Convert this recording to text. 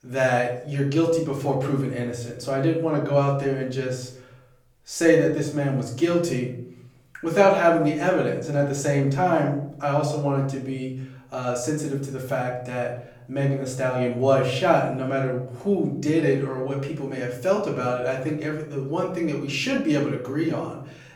that you're guilty before proven innocent. So I didn't want to go out there and just say that this man was guilty. Without having the evidence, and at the same time, I also wanted to be uh, sensitive to the fact that Megan the Stallion was shot. And no matter who did it or what people may have felt about it, I think every the one thing that we should be able to agree on